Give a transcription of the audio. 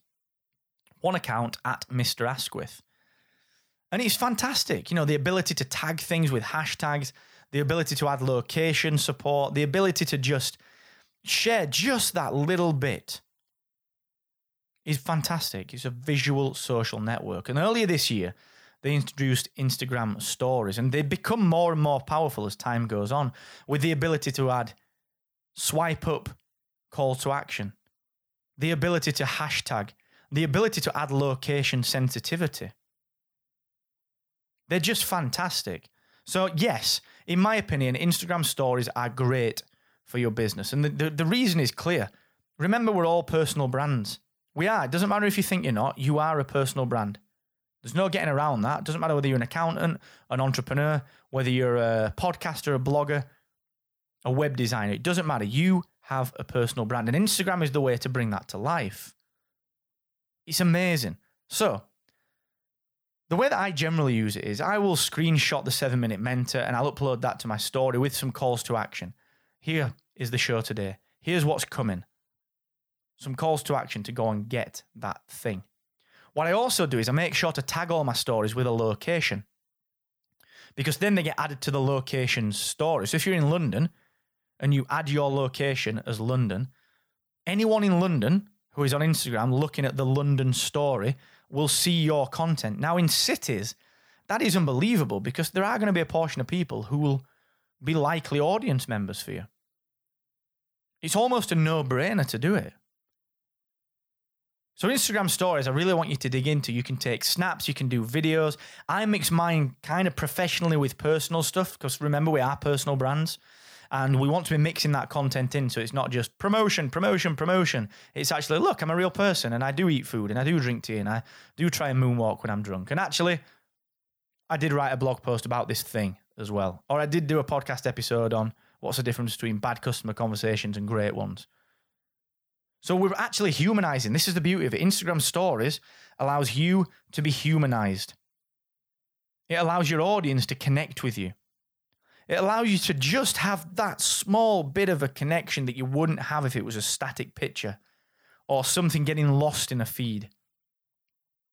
one account at mr asquith and it's fantastic you know the ability to tag things with hashtags the ability to add location support the ability to just share just that little bit is fantastic it's a visual social network and earlier this year they introduced instagram stories and they become more and more powerful as time goes on with the ability to add swipe up call to action the ability to hashtag the ability to add location sensitivity they're just fantastic so yes in my opinion instagram stories are great for your business and the, the, the reason is clear remember we're all personal brands we are it doesn't matter if you think you're not you are a personal brand there's no getting around that it doesn't matter whether you're an accountant an entrepreneur whether you're a podcaster a blogger a web designer it doesn't matter you have a personal brand, and Instagram is the way to bring that to life. It's amazing. So, the way that I generally use it is, I will screenshot the seven minute mentor, and I'll upload that to my story with some calls to action. Here is the show today. Here's what's coming. Some calls to action to go and get that thing. What I also do is I make sure to tag all my stories with a location because then they get added to the location story. So if you're in London. And you add your location as London, anyone in London who is on Instagram looking at the London story will see your content. Now, in cities, that is unbelievable because there are going to be a portion of people who will be likely audience members for you. It's almost a no brainer to do it. So, Instagram stories, I really want you to dig into. You can take snaps, you can do videos. I mix mine kind of professionally with personal stuff because remember, we are personal brands and we want to be mixing that content in so it's not just promotion promotion promotion it's actually look i'm a real person and i do eat food and i do drink tea and i do try and moonwalk when i'm drunk and actually i did write a blog post about this thing as well or i did do a podcast episode on what's the difference between bad customer conversations and great ones so we're actually humanizing this is the beauty of it. instagram stories allows you to be humanized it allows your audience to connect with you it allows you to just have that small bit of a connection that you wouldn't have if it was a static picture or something getting lost in a feed.